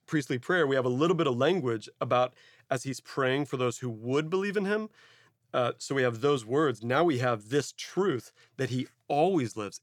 priestly prayer. We have a little bit of language about as he's praying for those who would believe in him. Uh, so we have those words. Now we have this truth that He always lives.